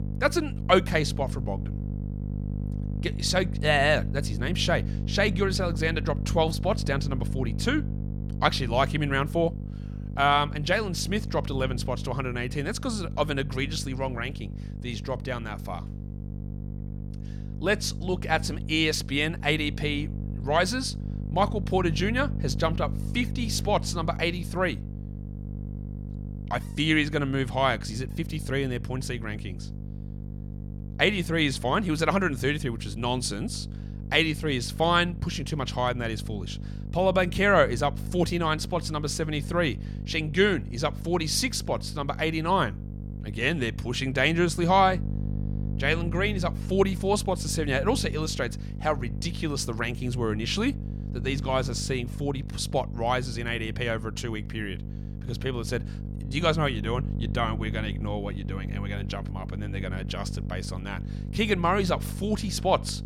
That's an okay spot for Brogdon. So yeah, uh, that's his name, Shay Shay Gurus Alexander dropped 12 spots down to number 42. I actually like him in round four. Um, and Jalen Smith dropped 11 spots to 118. That's because of an egregiously wrong ranking that he's dropped down that far. Let's look at some ESPN ADP rises. Michael Porter Jr. has jumped up 50 spots, number 83. I fear he's going to move higher because he's at 53 in their point league rankings. 83 is fine he was at 133 which is nonsense 83 is fine pushing too much higher than that is foolish polo Banquero is up 49 spots to number 73 shengun is up 46 spots to number 89 again they're pushing dangerously high jalen green is up 44 spots to 78 it also illustrates how ridiculous the rankings were initially that these guys are seeing 40 spot rises in adp over a two week period because people have said do you guys know what you're doing? You don't. We're going to ignore what you're doing and we're going to jump them up and then they're going to adjust it based on that. Keegan Murray's up 40 spots